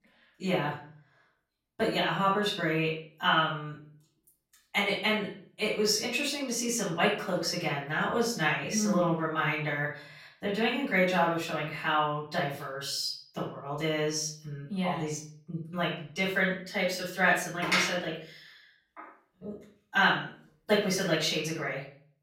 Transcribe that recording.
yeah but yeah hopper's great um and it, and it was interesting to see some white cloaks again that was nice mm. a little reminder they're doing a great job of showing how diverse the world is and yeah. all these like different types of threats and like we said like um like we said like shades of gray